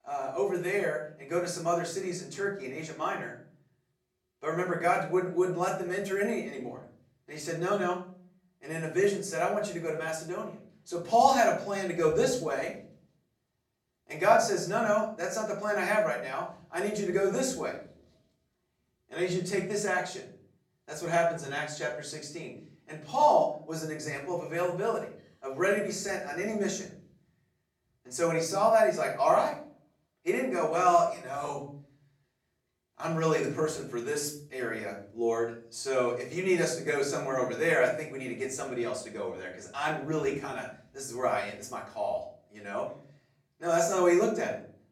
uh, over there and go to some other cities in turkey in asia minor but remember god wouldn't, wouldn't let them enter any anymore and he said no no and in a vision said i want you to go to macedonia so paul had a plan to go this way and god says no no that's not the plan i have right now i need you to go this way and i need you to take this action that's what happens in acts chapter 16 and Paul was an example of availability, of ready to be sent on any mission. And so when he saw that, he's like, All right. He didn't go, Well, you know, I'm really the person for this area, Lord. So if you need us to go somewhere over there, I think we need to get somebody else to go over there because I'm really kind of, this is where I am, this is my call, you know? No, that's not the way he looked at it.